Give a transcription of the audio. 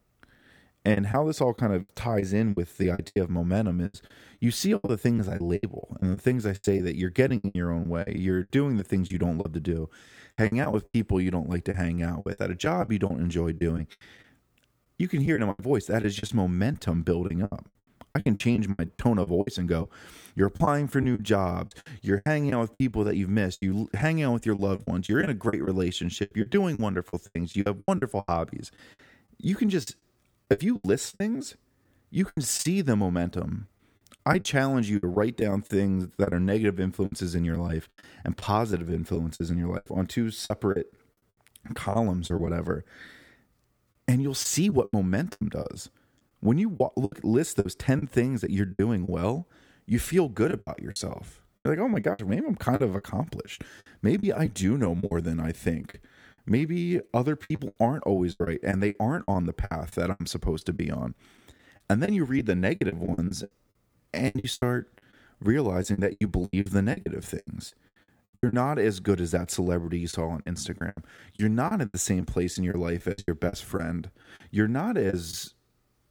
and how this all kind of ties in with the idea of momentum is you see all the things i label and the things i say that you're getting in your own way you're doing the things you don't love to do hang out with people you don't like to hang out with at a job you don't enjoy doing you can hear it in my voice that is just momentum building up I can change my tone of voice and go. You're applying for new jobs. You're hanging out with people that you've missed. You hanging out with your loved ones. You're in a great relationship. You're doing wonderful things. You have wonderful hobbies. You can just, if you list things, you can see the momentum. I challenge you to write down things that are negative influences in your life and positive influences in your life on two separate columns or whatever, and you'll see what momentum does. When you look list those 10 things that you're doing well, you feel good about yourself. You're like, "Oh my gosh, maybe I'm kind of accomplished. Maybe I do know more than I think. Maybe other people aren't always right and they aren't on the path that I'm supposed to be on." And then you read the negative ones and you start realizing that you believe the negative things. You're not as good as that celebrity you saw on Instagram. You're not at the same place in your life as your best friend. You're not as